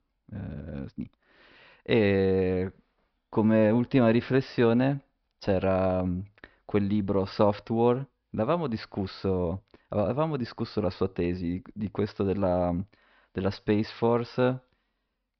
sni eh, e come ultima riflessione c'era quel libro software l'avevamo discusso avevamo discusso la sua tesi di questo della, della Space Force